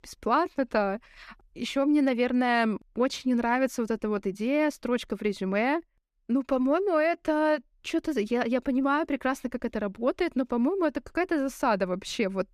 бесплатно-то. Еще мне, наверное, очень не нравится вот эта вот идея строчка в резюме. Ну, по-моему, это то я, я понимаю прекрасно, как это работает, но, по-моему, это какая-то засада вообще. Вот